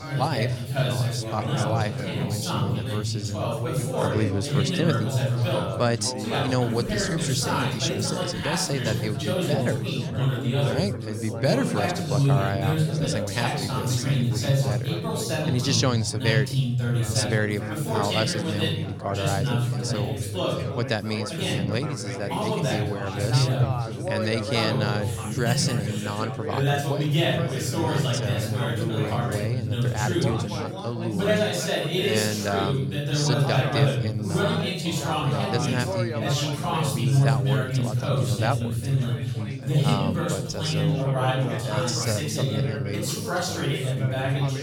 life you know a spotless life like we were mentioning in that verses in, i believe it was first timothy but you know what the scripture's saying what yeshua says he does say that it would be better mm. right it'd be better for us to pluck our eye out he's not saying we have to but he's saying it would be better and he's just showing the severity the severity of how us as men we need to guard our eyes and, and so what that means for the young ladies is that they can be aware of this and they can uh, dress in a non-provocative way, you know, and not uh, in an alluring way, and that their attitudes are not alluring and um, seductive. And uh, you know, it doesn't have to even, you know, it can be without words. A lot of times, you know, without words even. Um, but uh, so that's uh, something that young ladies can just